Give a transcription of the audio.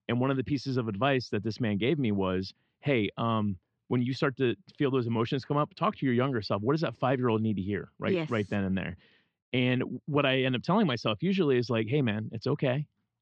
And one of the pieces of advice that this man gave me was, "Hey, um when you start to feel those emotions come up, talk to your younger self. What does that 5-year-old need to hear right yes. right then and there?" And what I end up telling myself usually is like, "Hey man, it's okay.